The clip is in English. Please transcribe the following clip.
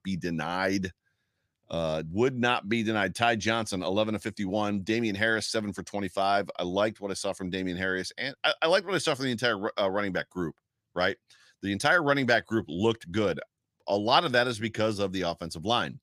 be denied. Uh, would not be denied. Ty Johnson, 11 of 51. Damian Harris, 7 for 25. I liked what I saw from Damian Harris, and I, I liked what I saw from the entire uh, running back group. Right, the entire running back group looked good. A lot of that is because of the offensive line,